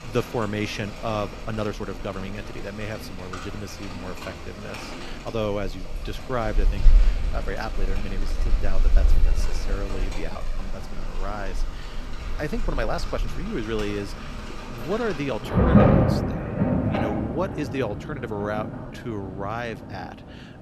The formation of another sort of governing entity that may have some more legitimacy, more effectiveness. Although, as you described, I think uh, very aptly, there are many reasons to doubt that that's necessarily the outcome that's going to arise. I think one of my last questions for you is really: is what are the alternatives there? You know, what is the alternative route to arrive at?